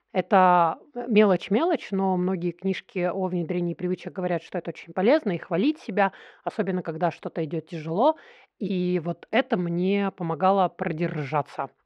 это мелочь-мелочь, но многие книжки о внедрении привычек говорят, что это очень полезно и хвалить себя, особенно когда что-то идет тяжело, и вот это мне помогало продержаться.